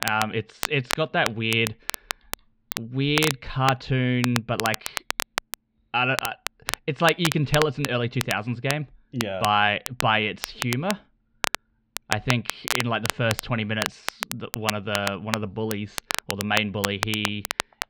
Um, it's, it's got that weird, weird cartoon, but like, I don't. I, it's like you can tell it's an early two thousands game. Yeah. By by its humor, I think in like the first twenty minutes, one of the one of the bullies or the main bully, he